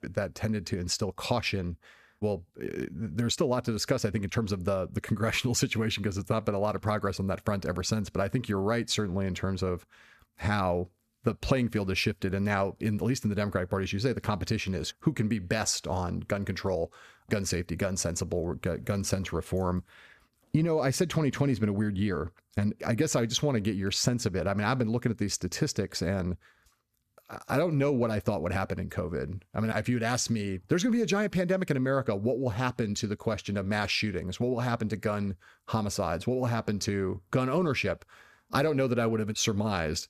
that tended to instill caution. Well, there's still a lot to discuss. I think in terms of the the congressional situation because it's not been a lot of progress on that front ever since. But I think you're right, certainly in terms of how the playing field has shifted, and now in at least in the Democratic Party, as you say, the competition is who can be best on gun control, gun safety, gun sensible, gun sense reform. You know, I said 2020 has been a weird year, and I guess I just want to get your sense of it. I mean, I've been looking at these statistics and. I don't know what I thought would happen in COVID. I mean, if you'd asked me, there's going to be a giant pandemic in America. What will happen to the question of mass shootings? What will happen to gun homicides? What will happen to gun ownership? I don't know that I would have surmised